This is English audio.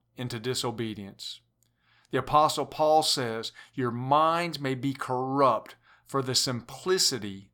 into disobedience. The Apostle Paul says, Your minds may be corrupt for the simplicity